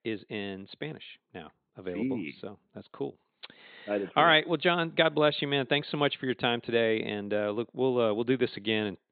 is in Spanish now available. See. So that's cool. All right. Well, John, God bless you, man. Thanks so much for your time today. And uh, look, we'll, uh, we'll do this again.